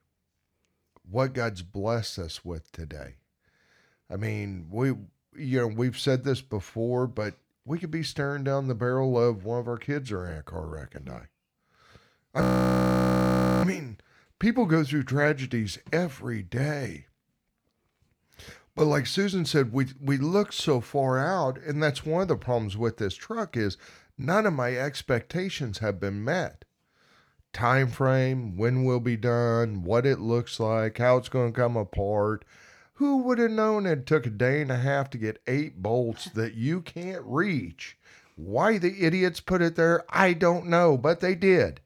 What God's blessed us with today. I mean, we you know, we've said this before, but we could be staring down the barrel of one of our kids or in a car wreck and die. I mean People go through tragedies every day, but like Susan said, we we look so far out, and that's one of the problems with this truck. Is none of my expectations have been met? Time frame: when will be done? What it looks like? How it's going to come apart? Who would have known it took a day and a half to get eight bolts that you can't reach? Why the idiots put it there? I don't know, but they did.